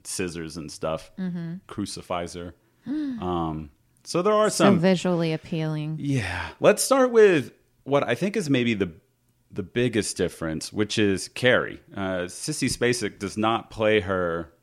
scissors and stuff. Mm-hmm. Crucifies her. Um, so there are so some visually appealing. Yeah. Let's start with what I think is maybe the the biggest difference which is carrie uh, sissy spacek does not play her